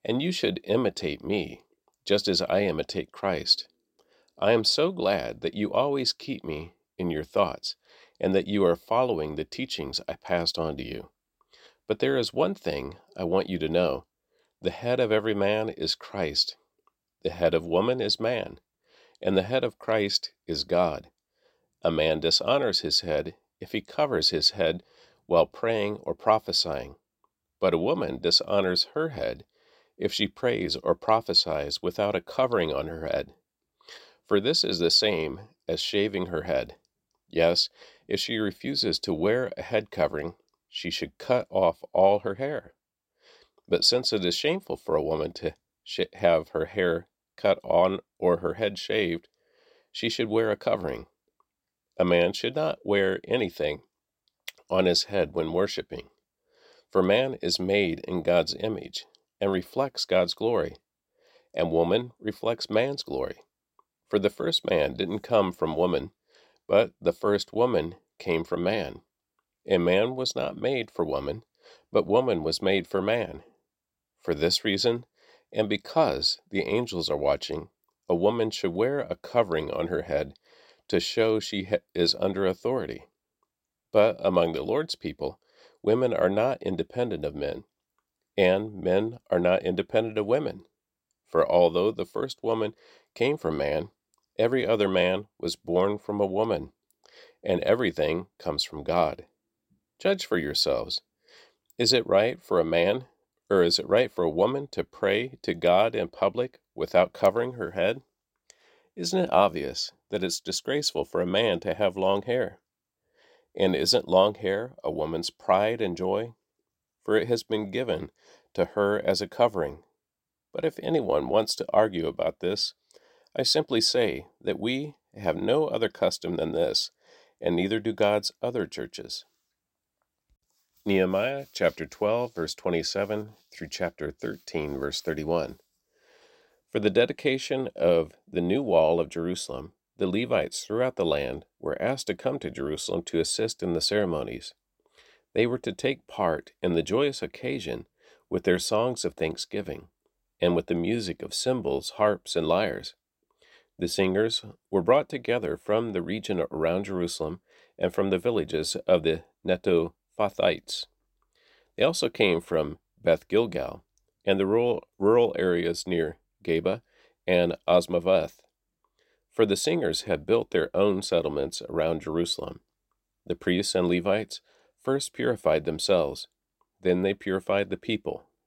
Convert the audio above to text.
and you should imitate me, just as I imitate Christ. I am so glad that you always keep me in your thoughts, and that you are following the teachings I passed on to you. But there is one thing I want you to know: the head of every man is Christ; the head of woman is man. And the head of Christ is God. A man dishonors his head if he covers his head while praying or prophesying, but a woman dishonors her head if she prays or prophesies without a covering on her head. For this is the same as shaving her head. Yes, if she refuses to wear a head covering, she should cut off all her hair. But since it is shameful for a woman to have her hair, Cut on or her head shaved, she should wear a covering. A man should not wear anything on his head when worshipping, for man is made in God's image and reflects God's glory, and woman reflects man's glory. For the first man didn't come from woman, but the first woman came from man. And man was not made for woman, but woman was made for man. For this reason, and because the angels are watching, a woman should wear a covering on her head to show she is under authority. But among the Lord's people, women are not independent of men, and men are not independent of women. For although the first woman came from man, every other man was born from a woman, and everything comes from God. Judge for yourselves is it right for a man? Or is it right for a woman to pray to God in public without covering her head? Isn't it obvious that it's disgraceful for a man to have long hair? And isn't long hair a woman's pride and joy? For it has been given to her as a covering. But if anyone wants to argue about this, I simply say that we have no other custom than this, and neither do God's other churches. Nehemiah chapter 12 verse 27 through chapter 13 verse 31 For the dedication of the new wall of Jerusalem the levites throughout the land were asked to come to Jerusalem to assist in the ceremonies they were to take part in the joyous occasion with their songs of thanksgiving and with the music of cymbals harps and lyres the singers were brought together from the region around Jerusalem and from the villages of the Neto Phothites. They also came from Beth Gilgal and the rural, rural areas near Geba and Osmavath, for the singers had built their own settlements around Jerusalem. The priests and Levites first purified themselves, then they purified the people,